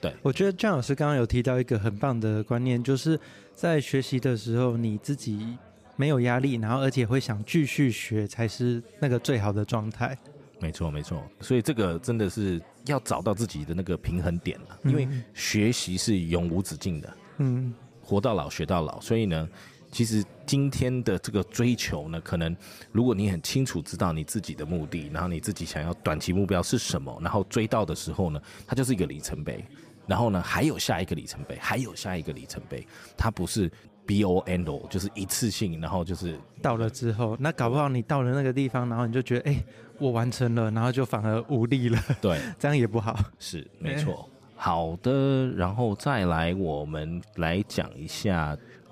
对，我觉得江老师刚刚有提到一个很棒的观念，就是在学习的时候，你自己。没有压力，然后而且会想继续学才是那个最好的状态。没错，没错。所以这个真的是要找到自己的那个平衡点了，因为学习是永无止境的。嗯，活到老学到老。所以呢，其实今天的这个追求呢，可能如果你很清楚知道你自己的目的，然后你自己想要短期目标是什么，然后追到的时候呢，它就是一个里程碑。然后呢，还有下一个里程碑，还有下一个里程碑，它不是。B O N O 就是一次性，然后就是到了之后，那搞不好你到了那个地方，然后你就觉得哎、欸，我完成了，然后就反而无力了。对，这样也不好。是没错、欸。好的，然后再来，我们来讲一下。哦